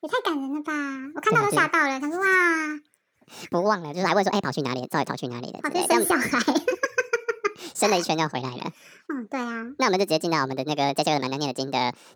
？也太感人了吧！我看到都吓到了，啊就是、想说哇，不忘了，就是还问说，哎、欸，跑去哪里？到底跑去哪里的？跑去生小孩，生了一圈要回来了。哦，对啊，那我们就直接进到我们的那个在下个蛮难念的经的